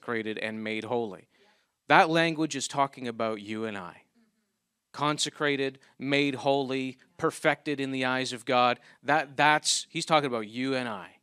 and made holy that language is talking about you and i consecrated made holy perfected in the eyes of god that that's he's talking about you and i